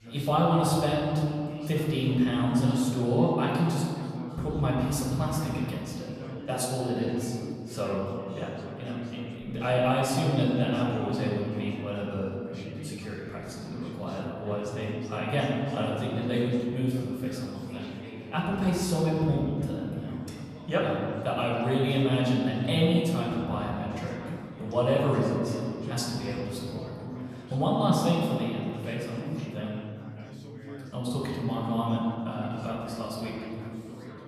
if I want to spend fifteen pounds in a store, I can just put my piece of plastic against it. That's all it is. So yeah, you know, I I assume that, that Apple is able to meet whatever security practices are required. Otherwise, they I, again, I don't think that they would move to the face unlock thing. Apple pays so important to them now, Yep. Um, that I really imagine that any type of biometric, whatever it is, has to be able to support it. And one last thing for the um, the face unlocking thing, I was talking to Marco Arment uh, about this last week.